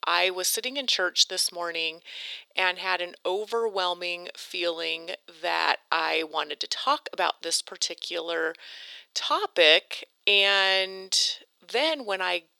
I was sitting in church this morning and had an overwhelming feeling that I wanted to talk about this particular topic. And then when I